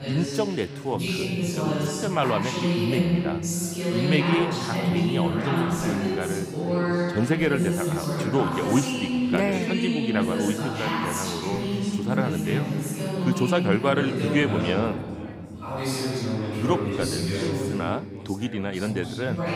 인적 네트워크 그러니까 속된 말로 하면 이게 인맥입니다. 인맥이 각 개인이 어느 정도 갖고 있는가를 전 세계를 대상 아, 주로 이제 OECD 국가 네. 선진국이라고 하는 OECD 국가를 대상으로 조사를 하는데요. 그 조사 결과를 비교해보면 유럽 국가들 스위스나 독일이나 이런 데들은